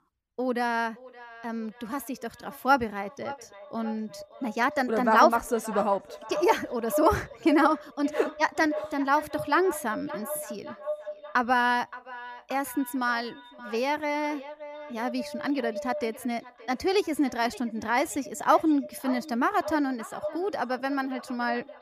oder ähm, du hast dich doch darauf vorbereitet und na ja dann, dann warum lauf- machst du das überhaupt ja, ja oder so genau und ja dann dann lauf doch langsam ins Ziel aber erstens mal wäre ja wie ich schon angedeutet hatte jetzt eine natürlich ist eine 3 Stunden 30 ist auch ein gefinischter Marathon und ist auch gut aber wenn man halt schon mal